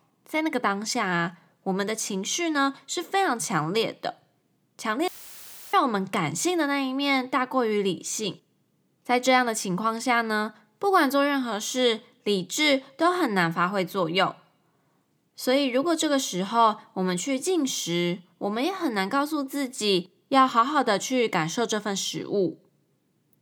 ，在那个当下，啊，我们的情绪呢是非常强烈的，强烈让我们感性的那一面大过于理性。在这样的情况下呢，不管做任何事。理智都很难发挥作用，所以如果这个时候我们去进食，我们也很难告诉自己要好好的去感受这份食物